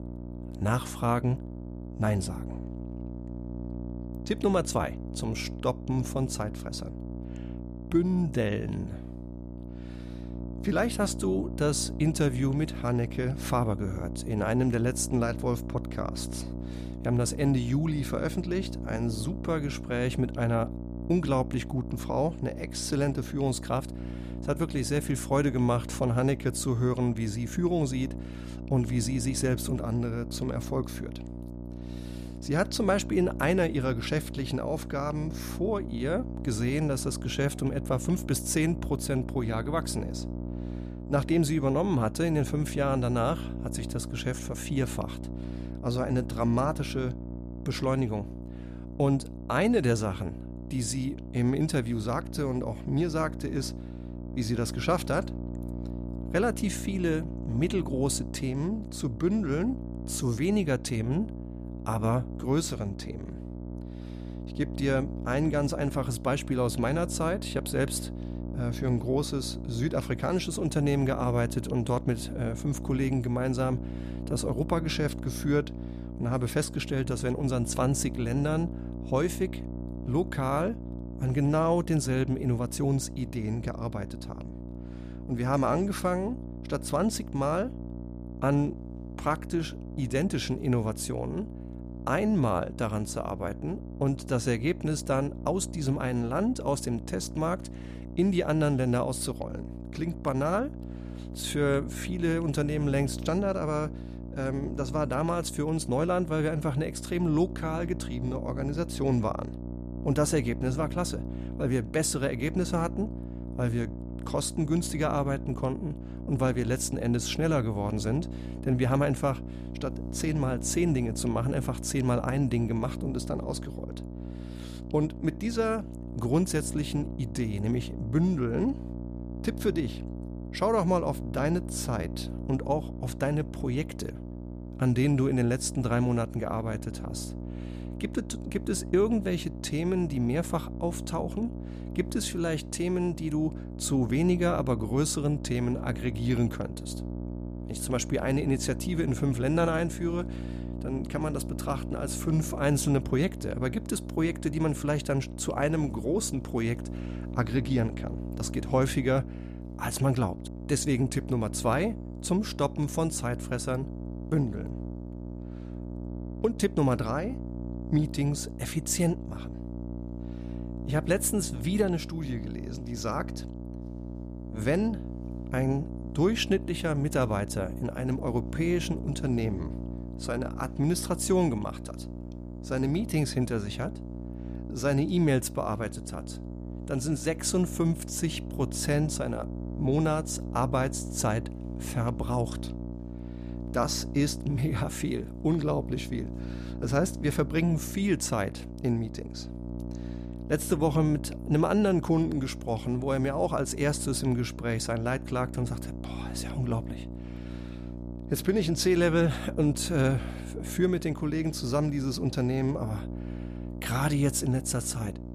nachfragen, Nein sagen. Tipp Nummer zwei, zum Stoppen von Zeitfressern. Bündeln. Vielleicht hast du das Interview mit Hanneke Faber gehört in einem der letzten Lightwolf-Podcasts. Wir haben das Ende Juli veröffentlicht. Ein super Gespräch mit einer unglaublich guten Frau, eine exzellente Führungskraft. Es hat wirklich sehr viel Freude gemacht, von Hanneke zu hören, wie sie Führung sieht und wie sie sich selbst und andere zum Erfolg führt. Sie hat zum Beispiel in einer ihrer geschäftlichen Aufgaben vor ihr gesehen, dass das Geschäft um etwa 5 bis zehn Prozent pro Jahr gewachsen ist. Nachdem sie übernommen hatte, in den fünf Jahren danach, hat sich das Geschäft vervierfacht. Also eine dramatische Beschleunigung. Und eine der Sachen, die sie im Interview sagte und auch mir sagte, ist, wie sie das geschafft hat, relativ viele mittelgroße Themen zu bündeln zu weniger Themen, aber größeren Themen. Ich gebe dir ein ganz einfaches Beispiel aus meiner Zeit. Ich habe selbst für ein großes südafrikanisches Unternehmen gearbeitet und dort mit fünf Kollegen gemeinsam das Europageschäft geführt und habe festgestellt, dass wir in unseren 20 Ländern häufig lokal an genau denselben Innovationsideen gearbeitet haben. Und wir haben angefangen, statt 20 Mal an praktisch identischen Innovationen, einmal daran zu arbeiten und das Ergebnis dann aus diesem einen Land, aus dem Testmarkt, in die anderen Länder auszurollen klingt banal ist für viele Unternehmen längst Standard aber ähm, das war damals für uns Neuland weil wir einfach eine extrem lokal getriebene Organisation waren und das Ergebnis war klasse weil wir bessere Ergebnisse hatten weil wir kostengünstiger arbeiten konnten und weil wir letzten Endes schneller geworden sind denn wir haben einfach statt zehn mal zehn Dinge zu machen einfach zehn mal ein Ding gemacht und es dann ausgerollt und mit dieser grundsätzlichen Idee, nämlich bündeln. Tipp für dich, schau doch mal auf deine Zeit und auch auf deine Projekte, an denen du in den letzten drei Monaten gearbeitet hast. Gibt es, gibt es irgendwelche Themen, die mehrfach auftauchen? Gibt es vielleicht Themen, die du zu weniger, aber größeren Themen aggregieren könntest? Wenn ich zum Beispiel eine Initiative in fünf Ländern einführe, dann kann man das betrachten als fünf einzelne Projekte. Aber gibt es Projekte, die man vielleicht dann zu einem großen Projekt aggregieren kann? Das geht häufiger, als man glaubt. Deswegen Tipp Nummer zwei, zum Stoppen von Zeitfressern bündeln. Und Tipp Nummer drei, Meetings effizient machen. Ich habe letztens wieder eine Studie gelesen, die sagt, wenn ein durchschnittlicher Mitarbeiter in einem europäischen Unternehmen seine Administration gemacht hat, seine Meetings hinter sich hat, seine E-Mails bearbeitet hat, dann sind 56 Prozent seiner Monatsarbeitszeit verbraucht. Das ist mega viel, unglaublich viel. Das heißt, wir verbringen viel Zeit in Meetings. Letzte Woche mit einem anderen Kunden gesprochen, wo er mir auch als erstes im Gespräch sein Leid klagte und sagte: Boah, ist ja unglaublich. Jetzt bin ich in C-Level und äh, führe mit den Kollegen zusammen dieses Unternehmen, aber gerade jetzt in letzter Zeit